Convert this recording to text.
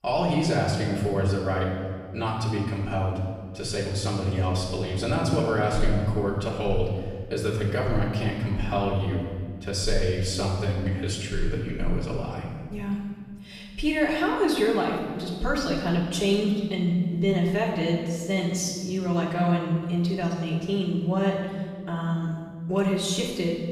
all he's asking for is the right not to be compelled to say what somebody else believes and that's what we're asking the court to hold is that the government can't compel you to say something is true that you know is a lie yeah peter how has your life just personally kind of changed and been affected since you were like oh in 2018 what um what has shifted